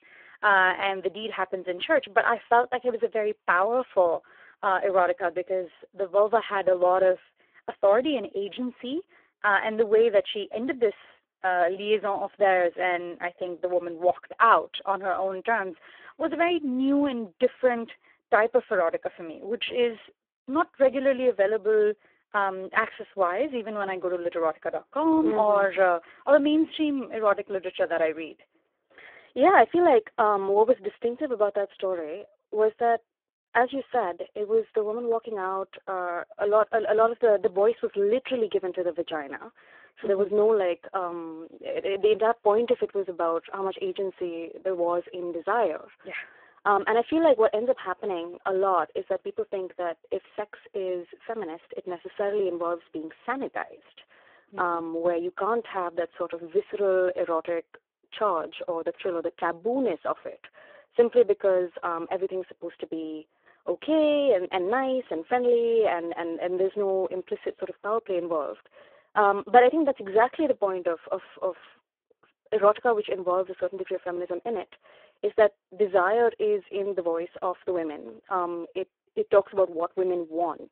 and the deed happens in church. But I felt like it was a very powerful uh, erotica because the vulva had a lot of authority and agency. Uh, and the way that she ended this uh, liaison of theirs, and I think the woman walked out on her own terms, was a very new and different type of erotica for me, which is not regularly available um access wise even when i go to literotica.com mm-hmm. or uh all the mainstream erotic literature that i read yeah i feel like um what was distinctive about that story was that as you said it was the woman walking out uh a lot a, a lot of the the voice was literally given to the vagina so mm-hmm. there was no like um the entire point of it was about how much agency there was in desire yeah um, and I feel like what ends up happening a lot is that people think that if sex is feminist, it necessarily involves being sanitized, mm. um, where you can't have that sort of visceral erotic charge or the thrill or the taboo ness of it, simply because um, everything's supposed to be okay and, and nice and friendly and, and and there's no implicit sort of power play involved. Um, but I think that's exactly the point of of of Erotica, which involves a certain degree of feminism in it, is that desire is in the voice of the women. um It it talks about what women